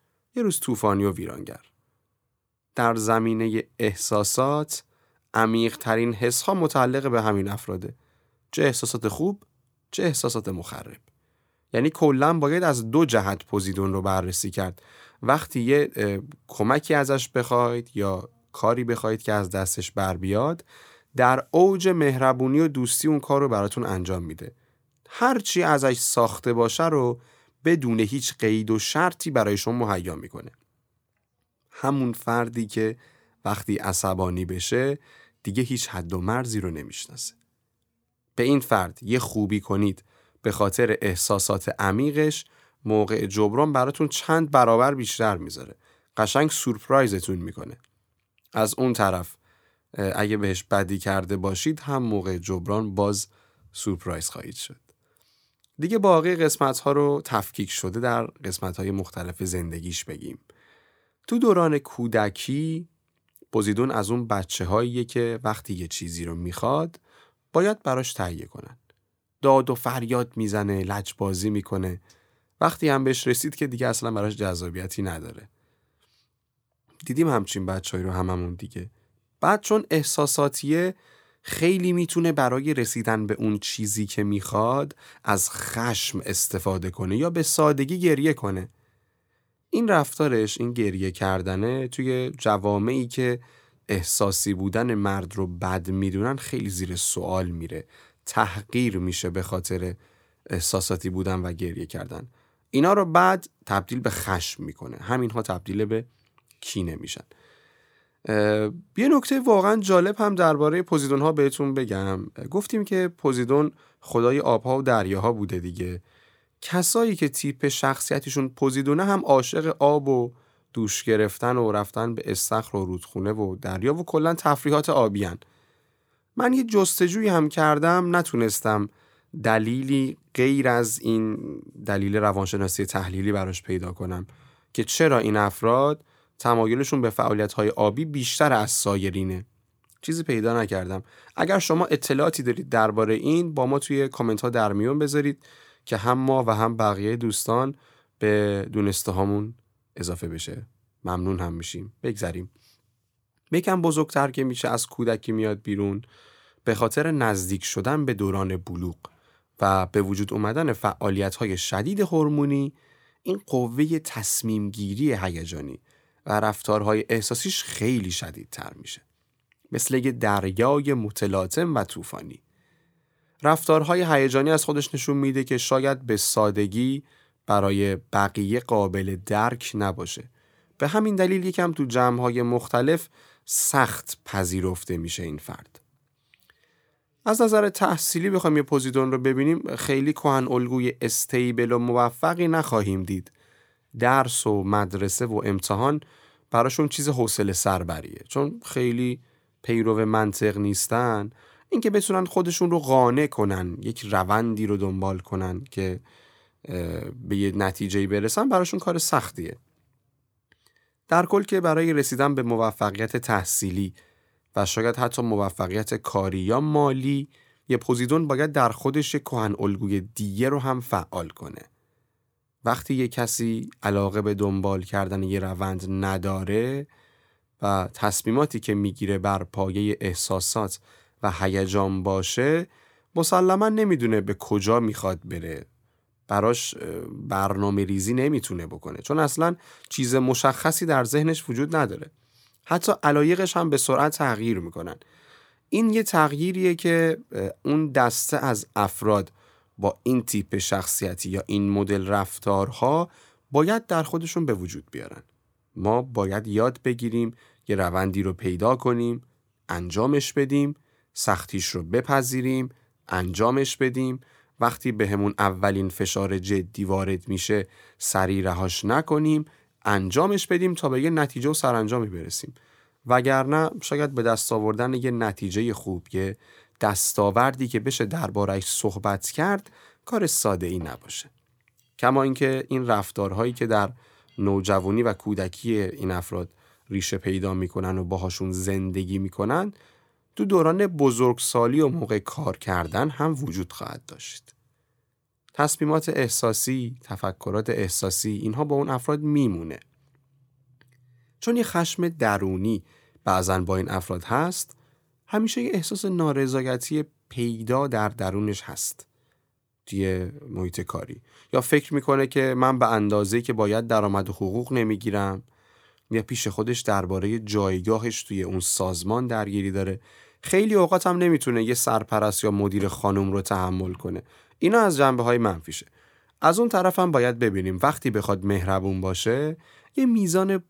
یه روز طوفانی و ویرانگر در زمینه احساسات عمیق ترین حس ها متعلق به همین افراده چه احساسات خوب چه احساسات مخرب یعنی کلا باید از دو جهت پوزیدون رو بررسی کرد وقتی یه کمکی ازش بخواید یا کاری بخواید که از دستش بر بیاد در اوج مهربونی و دوستی اون کار رو براتون انجام میده هرچی ازش ساخته باشه رو بدون هیچ قید و شرطی برای شما مهیا میکنه همون فردی که وقتی عصبانی بشه دیگه هیچ حد و مرزی رو نمیشناسه. به این فرد یه خوبی کنید به خاطر احساسات عمیقش موقع جبران براتون چند برابر بیشتر میذاره. قشنگ سورپرایزتون میکنه. از اون طرف اگه بهش بدی کرده باشید هم موقع جبران باز سورپرایز خواهید شد. دیگه باقی قسمت ها رو تفکیک شده در قسمت های مختلف زندگیش بگیم. تو دو دوران کودکی بزیدون از اون بچه هاییه که وقتی یه چیزی رو میخواد باید براش تهیه کنند. داد و فریاد میزنه، لجبازی میکنه وقتی هم بهش رسید که دیگه اصلا براش جذابیتی نداره. دیدیم همچین بچه های رو هممون دیگه. بعد چون احساساتیه خیلی میتونه برای رسیدن به اون چیزی که میخواد از خشم استفاده کنه یا به سادگی گریه کنه. این رفتارش این گریه کردنه توی جوامعی که احساسی بودن مرد رو بد میدونن خیلی زیر سوال میره تحقیر میشه به خاطر احساساتی بودن و گریه کردن اینا رو بعد تبدیل به خشم میکنه همینها تبدیل به کینه میشن یه نکته واقعا جالب هم درباره پوزیدون ها بهتون بگم گفتیم که پوزیدون خدای آبها و دریاها بوده دیگه کسایی که تیپ شخصیتیشون پوزیدونه هم عاشق آب و دوش گرفتن و رفتن به استخر و رودخونه و دریا و کلا تفریحات آبی هن. من یه جستجوی هم کردم نتونستم دلیلی غیر از این دلیل روانشناسی تحلیلی براش پیدا کنم که چرا این افراد تمایلشون به فعالیت‌های آبی بیشتر از سایرینه چیزی پیدا نکردم اگر شما اطلاعاتی دارید درباره این با ما توی کامنت ها در میون بذارید که هم ما و هم بقیه دوستان به دونسته اضافه بشه ممنون هم میشیم بگذریم میکم بزرگتر که میشه از کودکی میاد بیرون به خاطر نزدیک شدن به دوران بلوغ و به وجود اومدن فعالیت های شدید هورمونی این قوه تصمیمگیری گیری هیجانی و رفتارهای احساسیش خیلی شدیدتر میشه مثل یه دریای متلاطم و طوفانی رفتارهای هیجانی از خودش نشون میده که شاید به سادگی برای بقیه قابل درک نباشه به همین دلیل یکم تو جمعهای مختلف سخت پذیرفته میشه این فرد از نظر تحصیلی بخوایم یه پوزیدون رو ببینیم خیلی کهن الگوی استیبل و موفقی نخواهیم دید درس و مدرسه و امتحان براشون چیز حوصله سربریه چون خیلی پیرو منطق نیستن اینکه بتونن خودشون رو قانع کنن یک روندی رو دنبال کنن که به یه نتیجهی برسن براشون کار سختیه در کل که برای رسیدن به موفقیت تحصیلی و شاید حتی موفقیت کاری یا مالی یه پوزیدون باید در خودش کهن الگوی دیگه رو هم فعال کنه وقتی یه کسی علاقه به دنبال کردن یه روند نداره و تصمیماتی که میگیره بر پایه احساسات و هیجان باشه مسلما نمیدونه به کجا میخواد بره براش برنامه ریزی نمیتونه بکنه چون اصلا چیز مشخصی در ذهنش وجود نداره حتی علایقش هم به سرعت تغییر میکنن این یه تغییریه که اون دسته از افراد با این تیپ شخصیتی یا این مدل رفتارها باید در خودشون به وجود بیارن ما باید یاد بگیریم یه روندی رو پیدا کنیم انجامش بدیم سختیش رو بپذیریم، انجامش بدیم، وقتی به همون اولین فشار جدی وارد میشه سری رهاش نکنیم، انجامش بدیم تا به یه نتیجه و سرانجامی برسیم. وگرنه شاید به دست آوردن یه نتیجه خوب یه دستاوردی که بشه دربارهش صحبت کرد کار ساده ای نباشه. کما اینکه این رفتارهایی که در نوجوانی و کودکی این افراد ریشه پیدا میکنن و باهاشون زندگی میکنن تو دو دوران بزرگسالی و موقع کار کردن هم وجود خواهد داشت. تصمیمات احساسی، تفکرات احساسی اینها با اون افراد میمونه. چون یه خشم درونی بعضن با این افراد هست، همیشه یه احساس نارضایتی پیدا در درونش هست. توی محیط کاری یا فکر میکنه که من به اندازه که باید درآمد حقوق نمیگیرم یا پیش خودش درباره جایگاهش توی اون سازمان درگیری داره خیلی اوقات هم نمیتونه یه سرپرست یا مدیر خانم رو تحمل کنه اینا از جنبه های منفیشه از اون طرف هم باید ببینیم وقتی بخواد مهربون باشه یه میزان